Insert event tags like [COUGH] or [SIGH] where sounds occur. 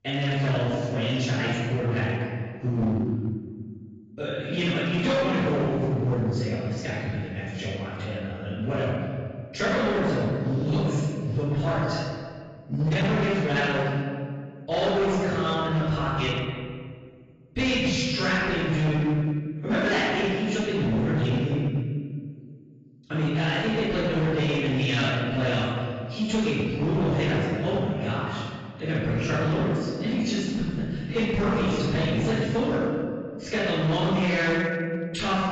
NFL franchise quarterback. Who uh, you know, and you don't want to go overboard and say, "Oh, this guy could be the next Joe Montana." Whatever. Trevor Lawrence, though, looks the part. Never gets rattled. Always calm in the pocket. Big strapping dude. Remember that hit he took in the Notre Dame game? I mean, I think they played Notre Dame in the uh, in the playoff. He took a brutal hit. I was like, oh my gosh. They're gonna break Trevor Lawrence. And he's just [LAUGHS] impervious to pain. He's like four. He's got the long hair, tough,